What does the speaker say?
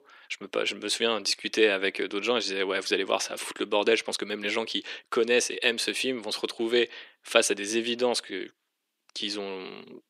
Je me, je me souviens discuter avec d'autres gens et je disais, ouais, vous allez voir, ça fout le bordel. Je pense que même les gens qui connaissent et aiment ce film vont se retrouver face à des évidences que, qu'ils ont